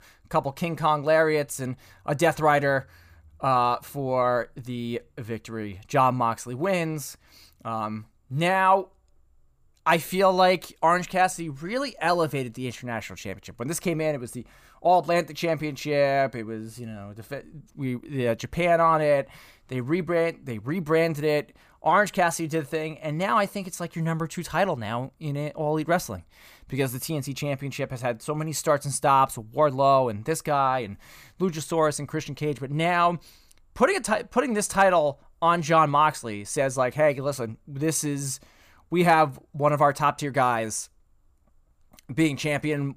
a couple King Kong lariats and a Death Rider, uh, for the victory. John Moxley wins. Um, now I feel like Orange Cassidy really elevated the international championship when this came in. It was the all Atlantic championship, it was you know, we the Japan on it, They re-branded, they rebranded it. Orange Cassidy did the thing, and now I think it's like your number two title now in All Elite Wrestling, because the TNC Championship has had so many starts and stops with Wardlow and this guy, and Luchasaurus and Christian Cage—but now putting a ti- putting this title on John Moxley says like, "Hey, listen, this is—we have one of our top tier guys being champion.